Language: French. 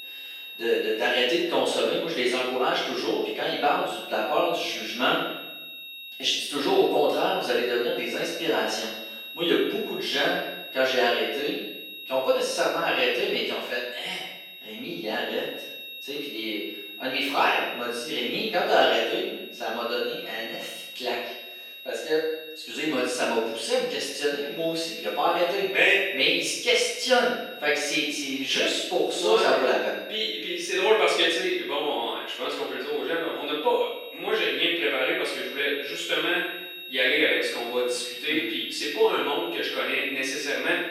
de, de, d'arrêter de consommer, moi je les encourage toujours. Puis quand ils parlent du, de la peur du jugement, je dis toujours au contraire, vous allez devenir des inspirations. Moi, il y a beaucoup de gens quand j'ai arrêté, qui ont pas nécessairement arrêté, mais qui ont fait, eh Rémi il arrête, tu sais. Puis des un de mes frères m'a dit Rémi quand t'as arrêté, ça m'a donné un est claque parce que. Excusez, il m'a dit, ça m'a poussé à me questionner, moi aussi. Il n'a pas arrêté. Ben, Mais il se questionne. Fait que c'est, c'est juste pour ça que ouais, ça vaut la peine. Puis c'est drôle parce que, tu sais, bon, je pense qu'on peut le dire aux gens, là. on n'a pas. Moi, j'ai rien de préparé parce que je voulais justement y aller avec ce qu'on va discuter. Mmh. Puis c'est pas un monde que je connais nécessairement.